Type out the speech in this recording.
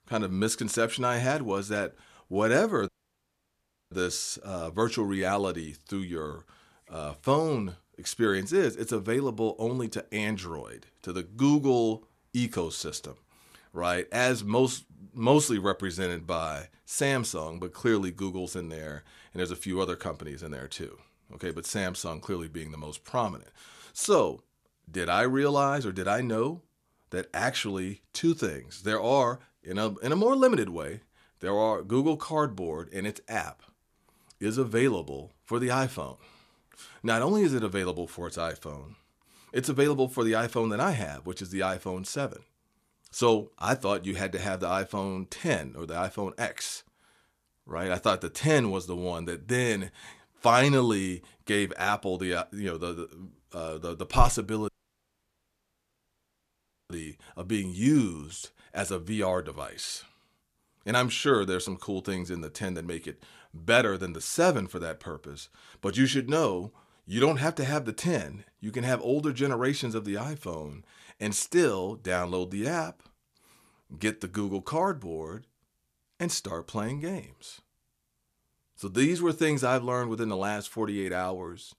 kind of misconception I had was that whatever this uh, virtual reality through your uh, phone experience is, it's available only to android, to the google ecosystem, right, as most, mostly represented by samsung, but clearly google's in there, and there's a few other companies in there too, okay, but samsung clearly being the most prominent. so, did i realize or did i know that actually two things, there are, in a, in a more limited way, there are google cardboard and its app, is available for the iphone, not only is it available for its iPhone, it's available for the iPhone that I have, which is the iPhone 7. So I thought you had to have the iPhone 10 or the iPhone X, right? I thought the 10 was the one that then finally gave Apple the uh, you know the the, uh, the the possibility of being used as a VR device. And I'm sure there's some cool things in the 10 that make it better than the seven for that purpose, but you should know you don't have to have the 10. You can have older generations of the iPhone and still download the app, get the Google Cardboard, and start playing games. So, these were things I've learned within the last 48 hours